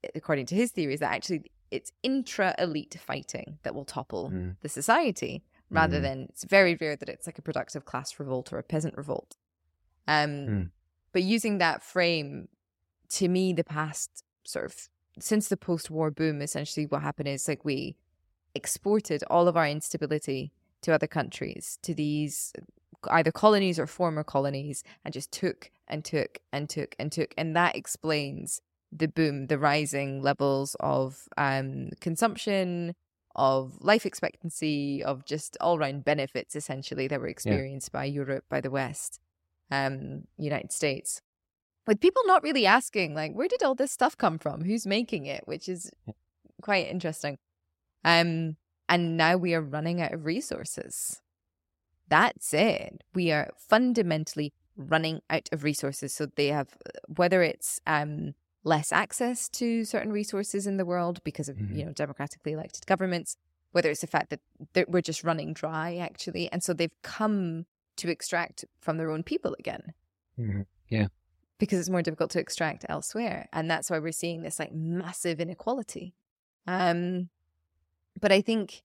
according to his theory, is that actually it's intra elite fighting that will topple mm-hmm. the society rather mm-hmm. than it's very rare that it's like a productive class revolt or a peasant revolt. Um, mm-hmm. But using that frame, to me, the past sort of since the post war boom, essentially what happened is like we exported all of our instability to other countries to these either colonies or former colonies, and just took and took and took and took, and that explains the boom, the rising levels of um, consumption of life expectancy of just all round benefits essentially that were experienced yeah. by Europe by the west um United States with people not really asking like where did all this stuff come from who's making it which is quite interesting um and now we are running out of resources that's it we are fundamentally running out of resources so they have whether it's um less access to certain resources in the world because of mm-hmm. you know democratically elected governments whether it's the fact that we're just running dry actually and so they've come to extract from their own people again mm-hmm. yeah because it's more difficult to extract elsewhere, and that's why we're seeing this like massive inequality um but I think